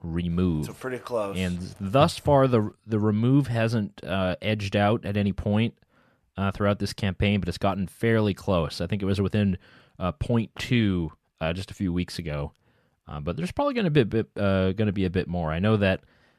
removed. So pretty close. And thus far, the the remove hasn't uh, edged out at any point uh, throughout this campaign, but it's gotten fairly close. I think it was within point uh, two uh, just a few weeks ago. Uh, but there's probably going to be a bit uh, going to be a bit more. I know that